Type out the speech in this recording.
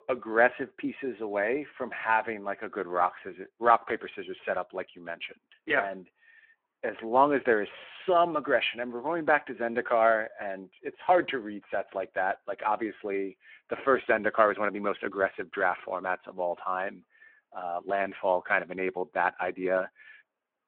aggressive pieces away from having like a good rock scissors rock, paper, scissors set up. like you mentioned. Yeah. And as long as there is some aggression, and we're going back to Zendikar, and it's hard to read sets like that. Like obviously, the first Zendikar was one of the most aggressive draft formats of all time. Uh, Landfall kind of enabled that idea.